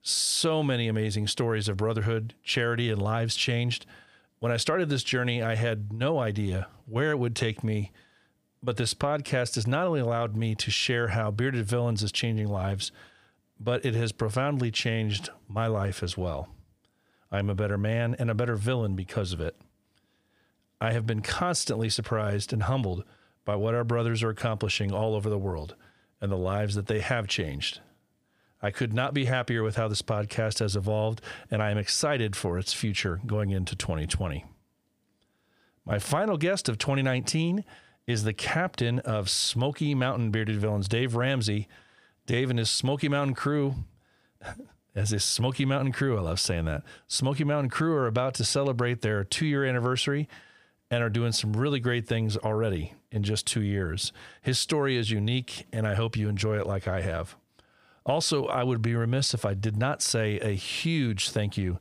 So many amazing stories of brotherhood, charity, and lives changed. When I started this journey, I had no idea where it would take me. But this podcast has not only allowed me to share how Bearded Villains is changing lives, but it has profoundly changed my life as well. I am a better man and a better villain because of it. I have been constantly surprised and humbled by what our brothers are accomplishing all over the world and the lives that they have changed. I could not be happier with how this podcast has evolved, and I am excited for its future going into 2020. My final guest of 2019 is the captain of smoky mountain bearded villains dave ramsey dave and his smoky mountain crew as his smoky mountain crew i love saying that smoky mountain crew are about to celebrate their two-year anniversary and are doing some really great things already in just two years his story is unique and i hope you enjoy it like i have also i would be remiss if i did not say a huge thank you